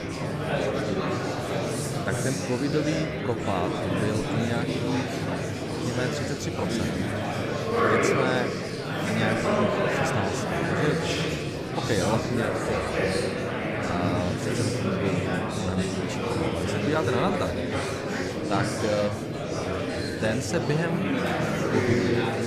tak ten covidový propad byl o nějakých řekněme 33%, a teď jsme na nějakých 16%, jo. takže OK, relativně v pohodě. Přece jenom COVID byl mnohem větší problém, ale když se podíváte na NASDAQ, tak ten se během COVIDu